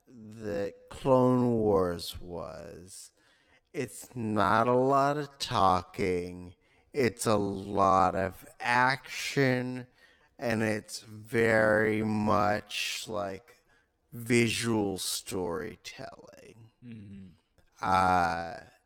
that Clone Wars was. It's not a lot of talking. It's a lot of action, and it's very much like visual storytelling. Mm-hmm. Uh,